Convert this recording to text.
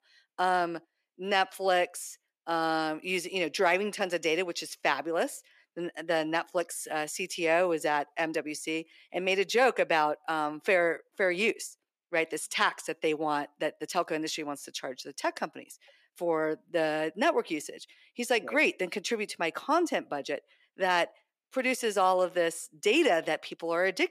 Um, Netflix, um, using you know, driving tons of data, which is fabulous. The, the Netflix uh, CTO was at MWC and made a joke about um, fair fair use, right? This tax that they want that the telco industry wants to charge the tech companies. For the network usage. He's like, yeah. great, then contribute to my content budget that produces all of this data that people are